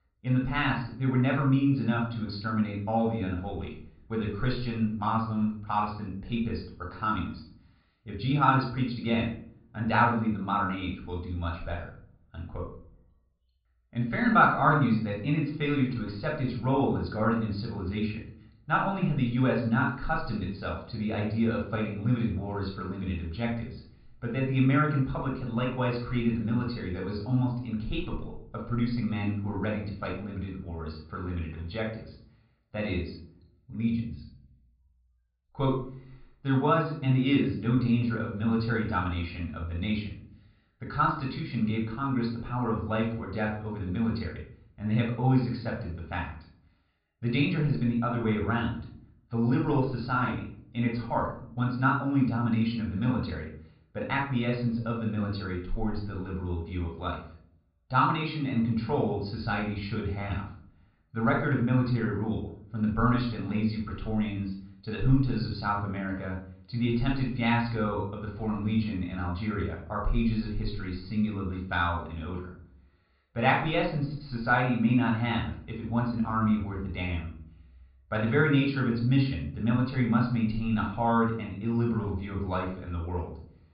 in the past there were never means enough to exterminate all the unholy, whether christian, moslem, protestant, papist, or communist. if jihad is preached again, undoubtedly the modern age will do much better." Unquote. and fehrenbach argues that in its failure to accept its role as guardian of civilization not only had the us not accustomed itself to the idea of fighting limited wars for limited objectives but that the american public had likewise created a military that was almost incapable of producing men who were ready to fight limited wars for limited objectives that is legions. Quote, there was and is no danger of military domination of the nation the constitution gave congress the power of life or death over the military and they have always accepted the fact. The danger has been the other way around. The liberal society, in its heart, wants not only domination of the military, but acquiescence of the military towards the liberal view of life. Domination and control society should have. The record of military rule, from the burnished and lazy Praetorians, to the juntas of South America, to the attempted fiasco of the Foreign Legion in Algeria, are pages of history singularly foul in odor. But acquiescence society may not have if it wants an army worth a damn. By the very nature of its mission, the military must maintain a hard and illiberal view of life and the world.